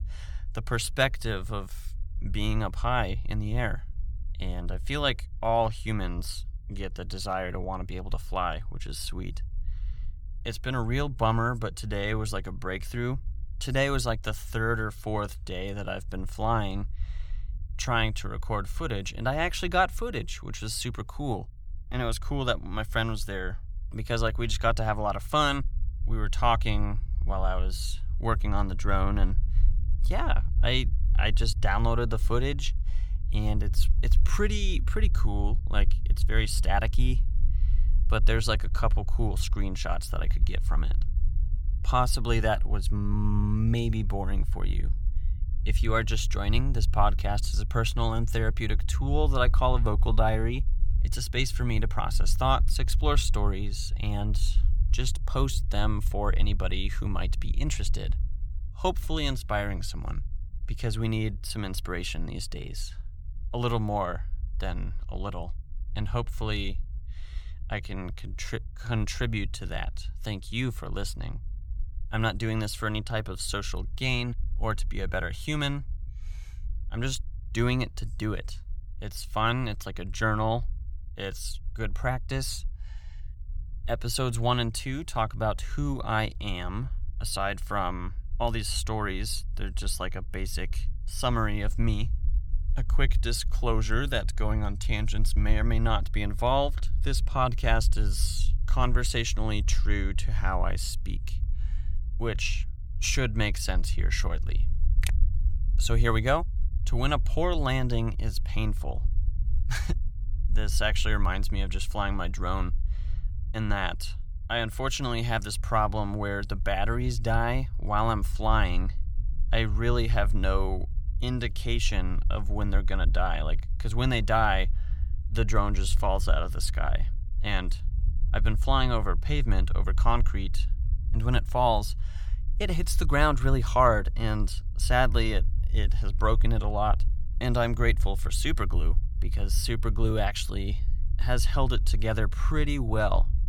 the perspective of being up high in the air and i feel like all humans get the desire to want to be able to fly which is sweet it's been a real bummer, but today was like a breakthrough. Today was like the 3rd or 4th day that I've been flying trying to record footage and I actually got footage, which was super cool. And it was cool that my friend was there because like we just got to have a lot of fun. We were talking while I was working on the drone and yeah, I I just downloaded the footage and it's it's pretty pretty cool. Like it's very staticky. But there's like a couple cool screenshots that I could get from it. Possibly that was m- maybe boring for you. If you are just joining, this podcast is a personal and therapeutic tool that I call a vocal diary. It's a space for me to process thoughts, explore stories, and just post them for anybody who might be interested, hopefully, inspiring someone because we need some inspiration these days, a little more than a little, and hopefully. I can contri- contribute to that. Thank you for listening. I'm not doing this for any type of social gain or to be a better human. I'm just doing it to do it. It's fun, it's like a journal, it's good practice. Episodes one and two talk about who I am, aside from all these stories, they're just like a basic summary of me. A quick disclosure that going on tangents may or may not be involved. This podcast is conversationally true to how I speak, which should make sense here shortly. So here we go. To win a poor landing is painful. this actually reminds me of just flying my drone, in that I unfortunately have this problem where the batteries die while I'm flying. I really have no indication of when they're going to die like cuz when they die the drone just falls out of the sky and i've been flying over pavement over concrete and when it falls it hits the ground really hard and sadly it it has broken it a lot and i'm grateful for super glue because super glue actually has held it together pretty well